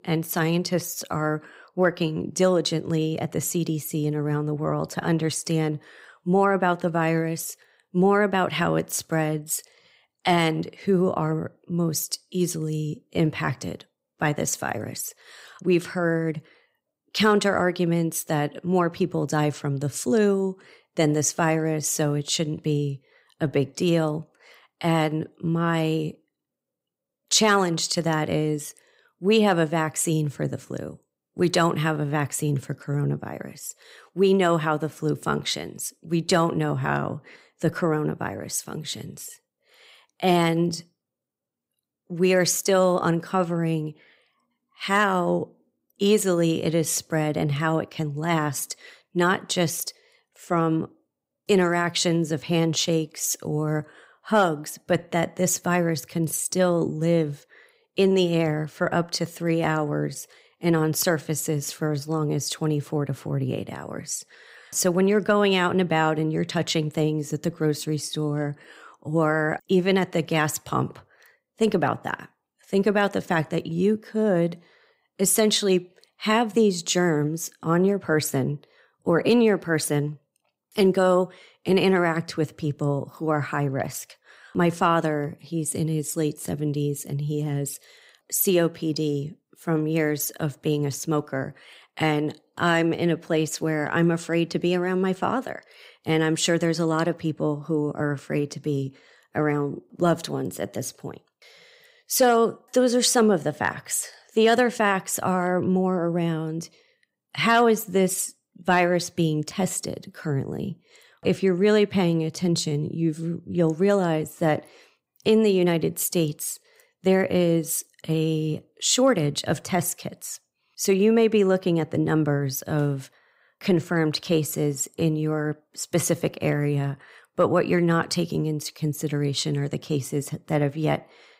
and scientists are working diligently at the CDC and around the world to understand more about the virus, more about how it spreads, and who are most easily impacted by this virus. We've heard counter arguments that more people die from the flu than this virus, so it shouldn't be a big deal. And my Challenge to that is we have a vaccine for the flu. We don't have a vaccine for coronavirus. We know how the flu functions. We don't know how the coronavirus functions. And we are still uncovering how easily it is spread and how it can last, not just from interactions of handshakes or Hugs, but that this virus can still live in the air for up to three hours and on surfaces for as long as 24 to 48 hours. So, when you're going out and about and you're touching things at the grocery store or even at the gas pump, think about that. Think about the fact that you could essentially have these germs on your person or in your person. And go and interact with people who are high risk. My father, he's in his late 70s and he has COPD from years of being a smoker. And I'm in a place where I'm afraid to be around my father. And I'm sure there's a lot of people who are afraid to be around loved ones at this point. So those are some of the facts. The other facts are more around how is this? Virus being tested currently. If you're really paying attention, you've, you'll realize that in the United States, there is a shortage of test kits. So you may be looking at the numbers of confirmed cases in your specific area, but what you're not taking into consideration are the cases that have yet